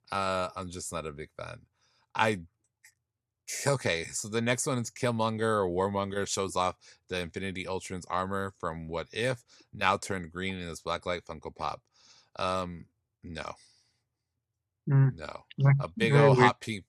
uh uh i'm just not a big fan i okay so the next one is killmonger or warmonger shows off the infinity ultron's armor from what if now turned green in this black light funko pop um, no, no, a big old hot pink